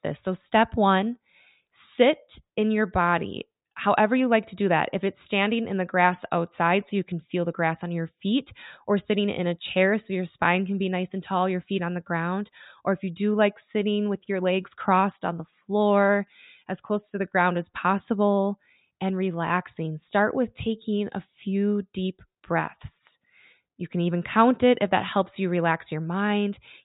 this. So, step one, sit in your body, however you like to do that. If it's standing in the grass outside so you can feel the grass on your feet, or sitting in a chair so your spine can be nice and tall, your feet on the ground, or if you do like sitting with your legs crossed on the floor as close to the ground as possible and relaxing, start with taking a few deep breaths you can even count it if that helps you relax your mind